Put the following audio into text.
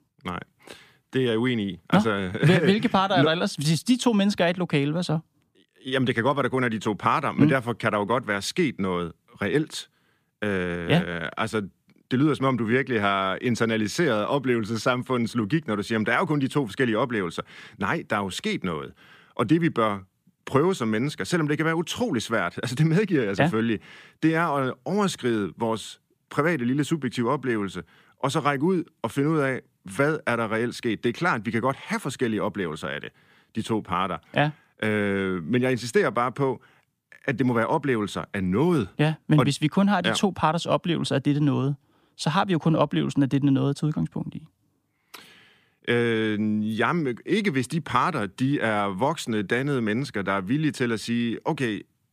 Nej. Det er jeg uenig i. Altså... Hvilke parter L- er der ellers? Hvis de to mennesker er i et lokale, hvad så? Jamen, det kan godt være, at der kun er de to parter, men mm. derfor kan der jo godt være sket noget reelt. Øh, ja. Altså, det lyder som om, du virkelig har internaliseret oplevelsessamfundets logik, når du siger, at der er jo kun de to forskellige oplevelser. Nej, der er jo sket noget. Og det, vi bør prøve som mennesker, selvom det kan være utrolig svært, altså, det medgiver jeg selvfølgelig, ja. det er at overskride vores private, lille, subjektive oplevelse, og så række ud og finde ud af, hvad er der reelt sket. Det er klart, at vi kan godt have forskellige oplevelser af det, de to parter. Ja. Men jeg insisterer bare på, at det må være oplevelser af noget. Ja, men og hvis vi kun har de ja. to parters oplevelser af dette noget, så har vi jo kun oplevelsen af dette noget til udgangspunkt i. Øh, jamen ikke hvis de parter, de er voksne, dannede mennesker, der er villige til at sige, okay,